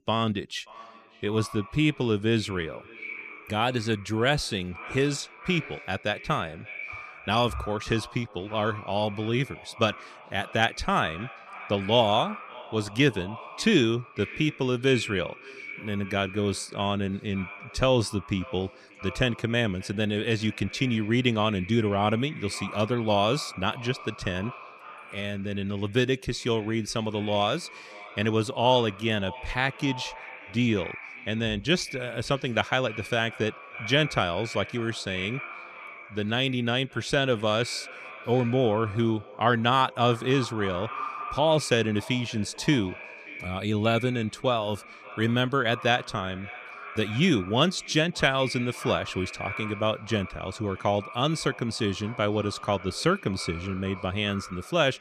bondage? It was the people of Israel. God is addressing his people at that time. Now, of course, his people are all believers, but at that time, the law was given to the people of Israel. And then God goes on and, and tells the people the Ten Commandments. and then as you continue reading on in Deuteronomy, you'll see other laws, not just the ten and then in the leviticus you'll read some of the laws and it was all again a package deal and then just uh, something to highlight the fact that gentiles like you were saying the 99% of us or more who are not of israel paul said in ephesians 2 uh, 11 and 12 remember at that time that you, once Gentiles in the flesh, he's talking about Gentiles who are called uncircumcision by what is called the circumcision made by hands in the flesh.